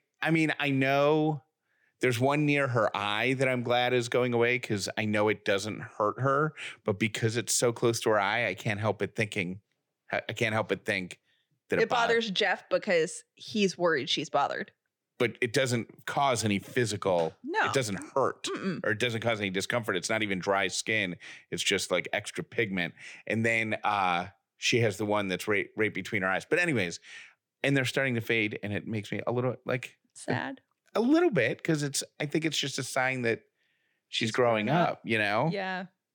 I mean, I know there's one near her eye that I'm glad is going away because I know it doesn't hurt her, but because it's so close to her eye, I can't help it thinking. I can't help but think. It, it bothers, bothers Jeff because he's worried she's bothered, but it doesn't cause any physical. No, it doesn't no. hurt Mm-mm. or it doesn't cause any discomfort. It's not even dry skin. It's just like extra pigment, and then uh, she has the one that's right right between her eyes. But anyways, and they're starting to fade, and it makes me a little like sad, a, a little bit because it's. I think it's just a sign that she's, she's growing, growing up, up, you know. Yeah,